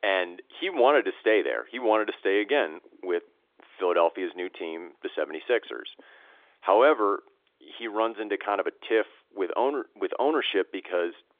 and he wanted to stay there, he wanted to stay again with Philadelphia's new team, the 76ers, however he runs into kind of a tiff with owner with ownership because